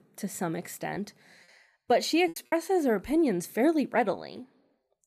to some extent. But she expresses her opinions fairly readily.